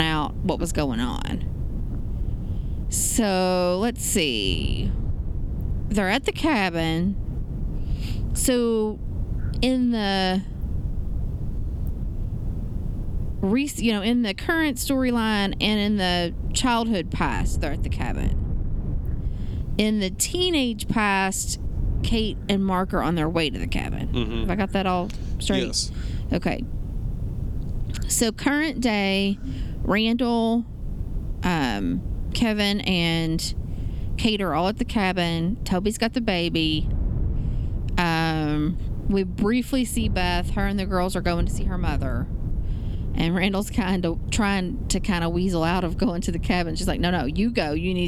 out what was going on so let's see they're at the cabin so in the you know, in the current storyline and in the childhood past, they're at the cabin. In the teenage past, Kate and Mark are on their way to the cabin. Mm-hmm. Have I got that all straight? Yes. Okay. So, current day, Randall, um, Kevin, and Kate are all at the cabin. Toby's got the baby. Um, we briefly see Beth. Her and the girls are going to see her mother. And Randall's kind of trying to kind of weasel out of going to the cabin. She's like, no, no, you go. You